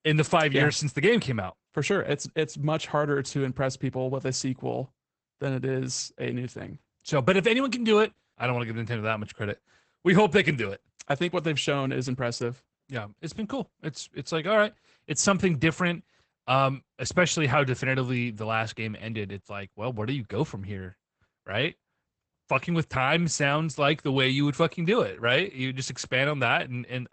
in the five yeah. years since the game came out. for sure, it's, it's much harder to impress people with a sequel than it is a new thing. so, but if anyone can do it, i don't want to give nintendo that much credit. we hope they can do it. I think what they've shown is impressive. Yeah, it's been cool. It's it's like all right, it's something different, um, especially how definitively the last game ended. It's like, well, where do you go from here, right? Fucking with time sounds like the way you would fucking do it, right? You just expand on that, and and